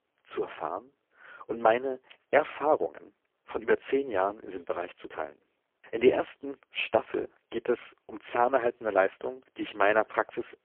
zu erfahren und meine Erfahrungen von über zehn Jahren in diesem Bereich zu teilen. In der ersten Staffel geht es um zahnerhaltende Leistungen, die ich meiner Praxis